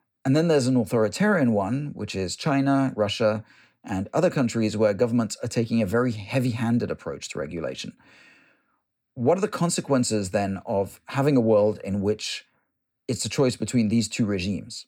And then there's an authoritarian one, which is China, Russia, and other countries where governments are taking a very heavy handed approach to regulation. What are the consequences then of having a world in which it's a choice between these two regimes?